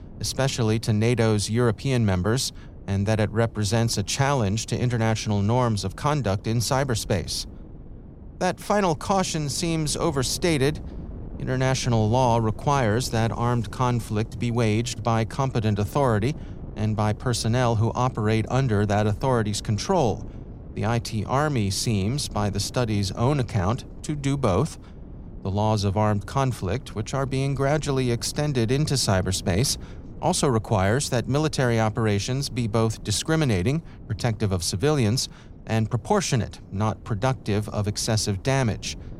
especially to NATO's European members, and that it represents a challenge to international norms of conduct in cyberspace. That final caution seems overstated. International law requires that armed conflict be waged by competent authority and by personnel who operate under that authority's control. The IT army seems by the study's own account to do both. The laws of armed conflict, which are being gradually extended into cyberspace, also requires that military operations be both discriminating, protective of civilians, and proportionate, not productive of excessive damage.